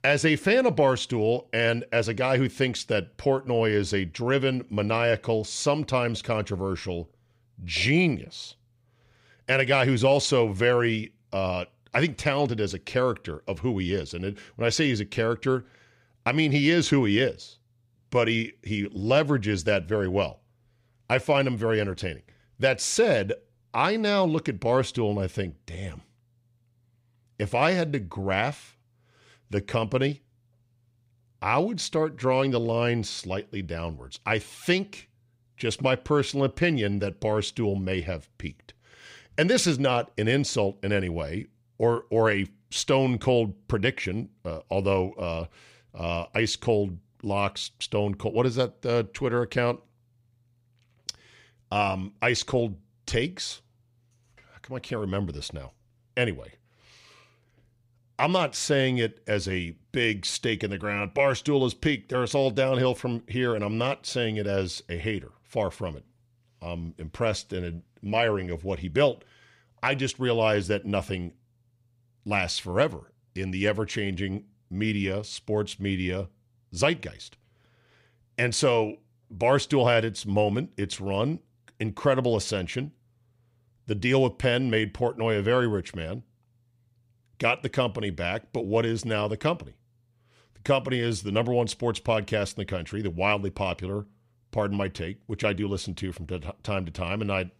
As a fan of Barstool, and as a guy who thinks that Portnoy is a driven, maniacal, sometimes controversial genius, and a guy who's also very—I uh, think—talented as a character of who he is. And it, when I say he's a character, I mean he is who he is, but he he leverages that very well. I find him very entertaining. That said, I now look at Barstool and I think, damn. If I had to graph. The company. I would start drawing the line slightly downwards. I think, just my personal opinion, that Barstool may have peaked, and this is not an insult in any way, or, or a stone cold prediction. Uh, although uh, uh, ice cold locks, stone cold. What is that uh, Twitter account? Um, ice cold takes. Come, I can't remember this now. Anyway. I'm not saying it as a big stake in the ground. Barstool has peaked; there is peak. There's all downhill from here. And I'm not saying it as a hater. Far from it. I'm impressed and admiring of what he built. I just realized that nothing lasts forever in the ever-changing media, sports media zeitgeist. And so Barstool had its moment, its run, incredible ascension. The deal with Penn made Portnoy a very rich man. Got the company back, but what is now the company? The company is the number one sports podcast in the country, the wildly popular, pardon my take, which I do listen to from time to time, and I